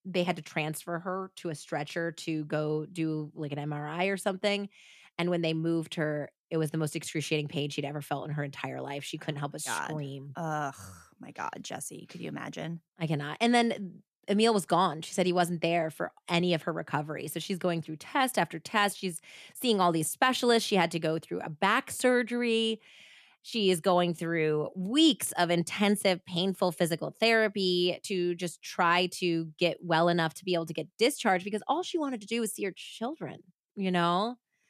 they had to transfer her to a stretcher to go do like an mri or something and when they moved her it was the most excruciating pain she'd ever felt in her entire life she couldn't oh help but god. scream ugh my god jesse could you imagine i cannot and then Emil was gone. She said he wasn't there for any of her recovery. So she's going through test after test. She's seeing all these specialists. She had to go through a back surgery. She is going through weeks of intensive, painful physical therapy to just try to get well enough to be able to get discharged because all she wanted to do was see her children, you know?